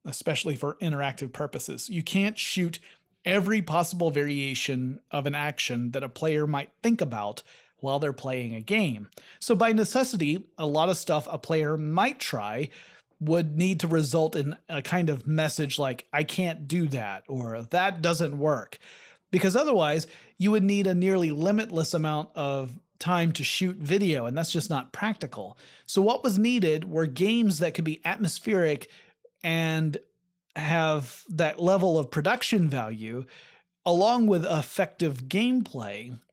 Especially for interactive purposes. You can't shoot every possible variation of an action that a player might think about while they're playing a game. So, by necessity, a lot of stuff a player might try would need to result in a kind of message like, I can't do that, or that doesn't work. Because otherwise, you would need a nearly limitless amount of time to shoot video, and that's just not practical. So, what was needed were games that could be atmospheric. And have that level of production value along with effective gameplay.